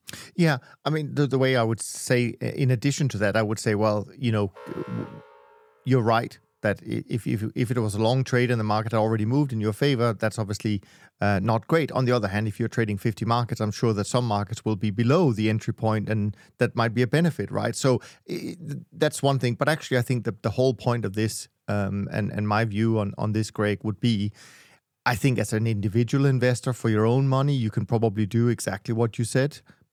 Yeah, I mean, the, the way I would say, in addition to that, I would say, well, you know, you're right that if if, if it was a long trade and the market had already moved in your favor, that's obviously uh, not great. On the other hand, if you're trading fifty markets, I'm sure that some markets will be below the entry point, and that might be a benefit, right? So that's one thing. But actually, I think that the whole point of this um, and and my view on on this, Greg, would be. I think as an individual investor for your own money, you can probably do exactly what you said.